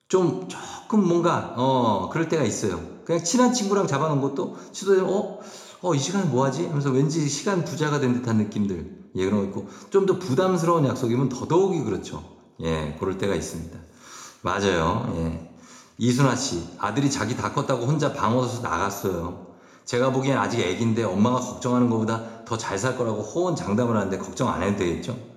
좀, 조금 뭔가, 어, 그럴 때가 있어요. 그냥 친한 친구랑 잡아놓은 것도 치도되면 어어이 시간에 뭐하지 하면서 왠지 시간 부자가 된 듯한 느낌들 예 그런 거 있고 좀더 부담스러운 약속이면 더더욱이 그렇죠 예 그럴 때가 있습니다 맞아요 예 이순아 씨 아들이 자기 다 컸다고 혼자 방 어서서 나갔어요 제가 보기엔 아직 애긴데 엄마가 걱정하는 것보다 더잘살 거라고 호언장담을 하는데 걱정 안 해도겠죠